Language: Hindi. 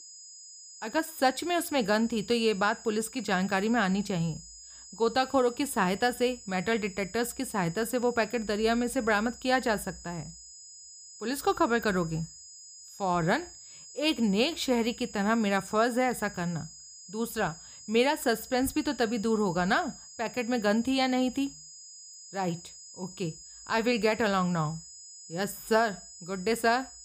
अगर सच में उसमें गन थी तो यह बात पुलिस की जानकारी में आनी चाहिए गोताखोरों की सहायता से मेटल डिटेक्टर्स की सहायता से वो पैकेट दरिया में से बरामद किया जा सकता है पुलिस को खबर करोगे फौरन एक नेक शहरी की तरह मेरा फर्ज है ऐसा करना दूसरा मेरा सस्पेंस भी तो तभी दूर होगा ना पैकेट में गन थी या नहीं थी right okay I will get along now yes sir good day sir